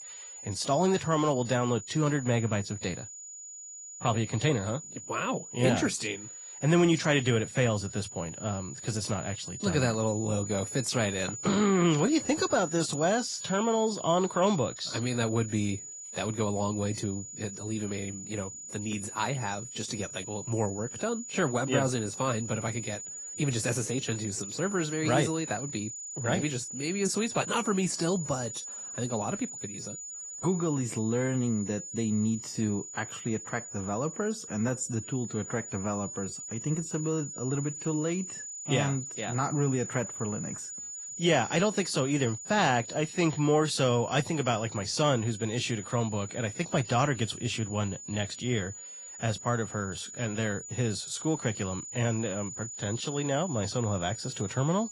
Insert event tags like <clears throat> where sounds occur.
installing the terminal will download 200 megabytes of data Probably a container, huh? Wow, yeah. interesting. And then when you try to do it, it fails at this point because um, it's not actually. Done. Look at that little logo; fits right in. <clears throat> what do you think about this, Wes? Terminals on Chromebooks? I mean, that would be that would go a long way to alleviating you know the needs I have just to get like more work done. Sure, web browsing yeah. is fine, but if I could get even just SSH into some servers very right. easily, that would be right. maybe just maybe a sweet spot. Not for me still, but I think a lot of people could use it. Google is learning that they need to actually attract developers and that's the tool to attract developers. I think it's a, bit, a little bit too late and yeah, yeah. not really a threat for Linux. Yeah, I don't think so either. In fact, I think more so I think about like my son who's been issued a Chromebook and I think my daughter gets issued one next year as part of hers and their his school curriculum and um, potentially now my son will have access to a terminal